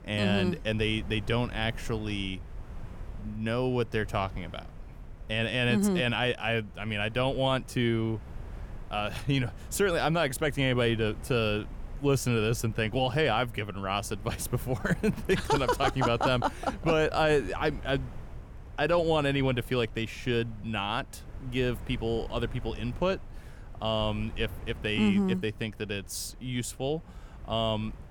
and mm-hmm. and they they don't actually know what they're talking about, and and it's mm-hmm. and I, I I mean I don't want to, uh you know certainly I'm not expecting anybody to to listen to this and think well hey I've given Ross advice before and that I'm talking about them but I I. I I don't want anyone to feel like they should not give people other people input um, if if they mm-hmm. if they think that it's useful. Um,